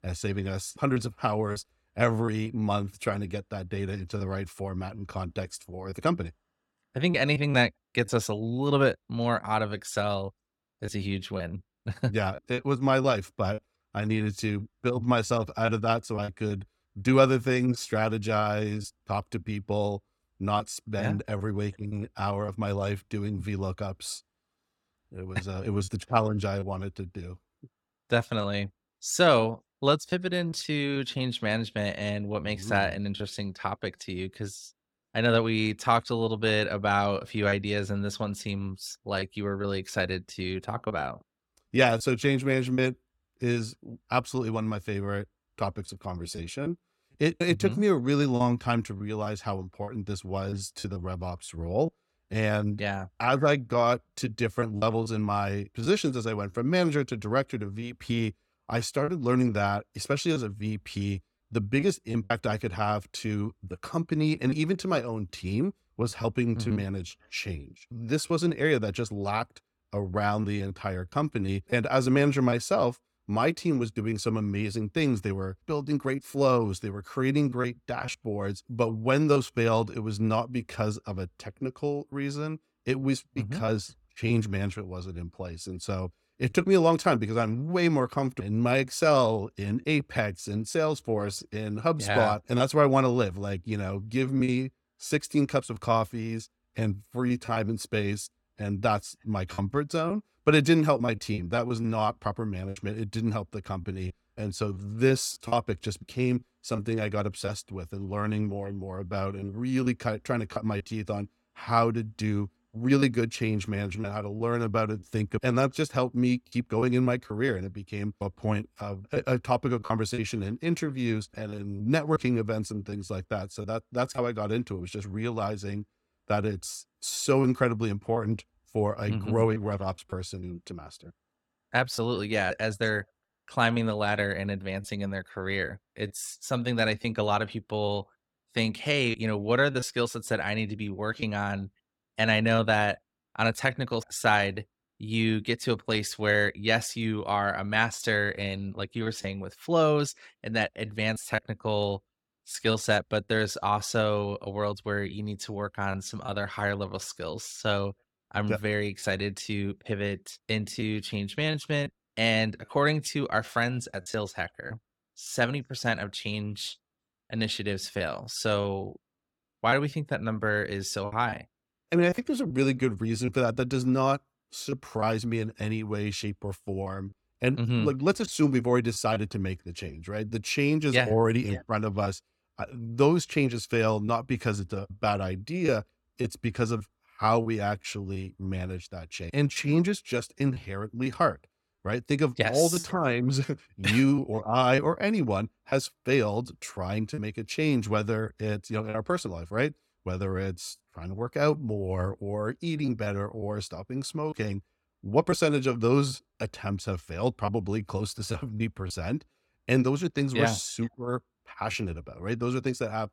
and saving us hundreds of hours every month trying to get that data into the right format and context for the company i think anything that gets us a little bit more out of excel is a huge win yeah it was my life but i needed to build myself out of that so i could do other things, strategize, talk to people, not spend yeah. every waking hour of my life doing v lookups. It was uh, it was the challenge I wanted to do. Definitely. So, let's pivot into change management and what makes mm-hmm. that an interesting topic to you cuz I know that we talked a little bit about a few ideas and this one seems like you were really excited to talk about. Yeah, so change management is absolutely one of my favorite topics of conversation. It, it mm-hmm. took me a really long time to realize how important this was to the RevOps role. And yeah. as I got to different levels in my positions, as I went from manager to director to VP, I started learning that, especially as a VP, the biggest impact I could have to the company and even to my own team was helping mm-hmm. to manage change. This was an area that just lacked around the entire company. And as a manager myself, my team was doing some amazing things. They were building great flows. They were creating great dashboards. But when those failed, it was not because of a technical reason. It was because mm-hmm. change management wasn't in place. And so it took me a long time because I'm way more comfortable in my Excel, in Apex, in Salesforce, in HubSpot. Yeah. And that's where I want to live. Like, you know, give me 16 cups of coffees and free time and space and that's my comfort zone but it didn't help my team that was not proper management it didn't help the company and so this topic just became something i got obsessed with and learning more and more about and really kind of trying to cut my teeth on how to do really good change management how to learn about it think of, and that just helped me keep going in my career and it became a point of a, a topic of conversation in interviews and in networking events and things like that so that that's how i got into it was just realizing that it's so incredibly important for a mm-hmm. growing revops person to master absolutely yeah as they're climbing the ladder and advancing in their career it's something that i think a lot of people think hey you know what are the skill sets that i need to be working on and i know that on a technical side you get to a place where yes you are a master in like you were saying with flows and that advanced technical skill set but there's also a world where you need to work on some other higher level skills so I'm yeah. very excited to pivot into change management and according to our friends at Sales Hacker 70% of change initiatives fail. So why do we think that number is so high? I mean I think there's a really good reason for that that does not surprise me in any way shape or form. And mm-hmm. like let's assume we've already decided to make the change, right? The change is yeah. already in yeah. front of us. Those changes fail not because it's a bad idea, it's because of how we actually manage that change and change is just inherently hard right think of yes. all the times you or i or anyone has failed trying to make a change whether it's you know in our personal life right whether it's trying to work out more or eating better or stopping smoking what percentage of those attempts have failed probably close to 70% and those are things yeah. we're super passionate about right those are things that